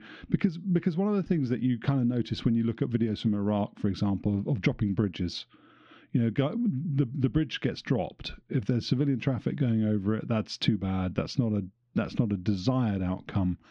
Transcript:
because because one of the things that you kind of notice when you look at videos from Iraq, for example, of, of dropping bridges, you know, go, the the bridge gets dropped. If there's civilian traffic going over it, that's too bad. That's not a that's not a desired outcome,